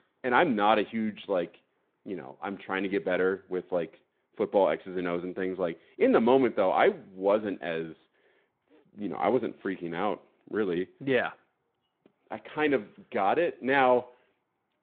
and i'm not a huge like you know i'm trying to get better with like Football X's and O's and things like in the moment, though, I wasn't as you know, I wasn't freaking out really. Yeah, I kind of got it now.